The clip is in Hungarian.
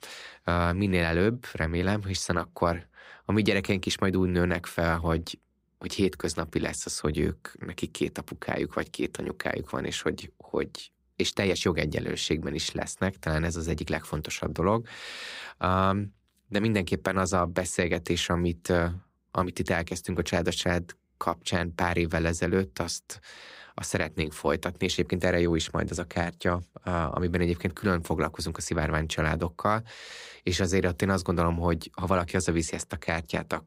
Uh, minél előbb, remélem, hiszen akkor a mi gyerekeink is majd úgy nőnek fel, hogy, hogy hétköznapi lesz az, hogy ők, neki két apukájuk, vagy két anyukájuk van, és hogy, hogy. és teljes jogegyenlőségben is lesznek, talán ez az egyik legfontosabb dolog. Uh, de mindenképpen az a beszélgetés, amit. Uh, amit itt elkezdtünk a családoság kapcsán pár évvel ezelőtt, azt a szeretnénk folytatni, és egyébként erre jó is majd az a kártya, amiben egyébként külön foglalkozunk a szivárvány családokkal. És azért ott én azt gondolom, hogy ha valaki az viszi ezt a kártyát,